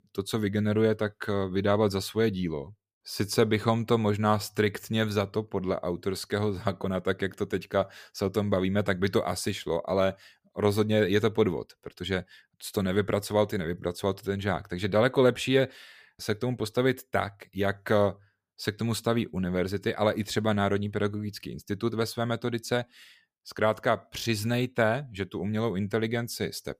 to, co vygeneruje, tak vydávat za svoje dílo. Sice bychom to možná striktně vzato podle autorského zákona, tak jak to teďka se o tom bavíme, tak by to asi šlo, ale rozhodně je to podvod, protože co to nevypracoval, ty nevypracoval to ten žák. Takže daleko lepší je se k tomu postavit tak, jak se k tomu staví univerzity, ale i třeba Národní pedagogický institut ve své metodice. Zkrátka přiznejte, že tu umělou inteligenci jste